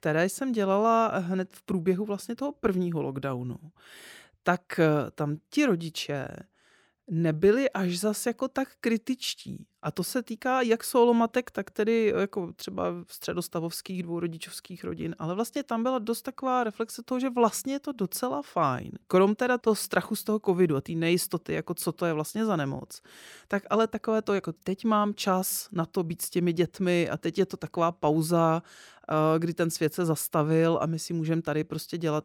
jsem dělala hned v průběhu vlastně toho prvního lockdownu, tak tam ti rodiče nebyly až zase jako tak kritičtí. A to se týká jak solomatek, tak tedy jako třeba středostavovských dvourodičovských rodin. Ale vlastně tam byla dost taková reflexe toho, že vlastně je to docela fajn. Krom teda toho strachu z toho covidu a té nejistoty, jako co to je vlastně za nemoc. Tak ale takové to, jako teď mám čas na to být s těmi dětmi a teď je to taková pauza, kdy ten svět se zastavil a my si můžeme tady prostě